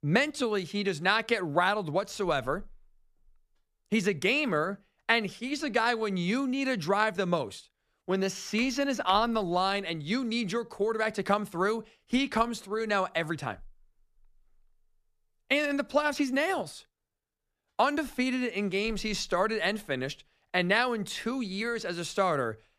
Mentally, he does not get rattled whatsoever. He's a gamer, and he's the guy when you need to drive the most, when the season is on the line, and you need your quarterback to come through. He comes through now every time. And in the playoffs, he's nails, undefeated in games he started and finished. And now, in two years as a starter,